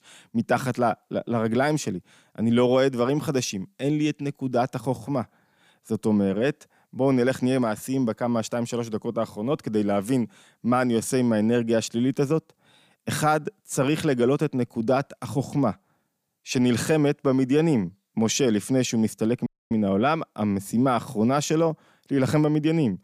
מתחת ל- ל- לרגליים שלי. אני לא רואה דברים חדשים. אין לי את נקודת החוכמה. זאת אומרת, בואו נלך, נהיה מעשיים בכמה, שתיים, שלוש דקות האחרונות, כדי להבין מה אני עושה עם האנרגיה השלילית הזאת. אחד, צריך לגלות את נקודת החוכמה, שנלחמת במדיינים. משה, לפני שהוא מסתלק מן העולם, המשימה האחרונה שלו, להילחם במדיינים.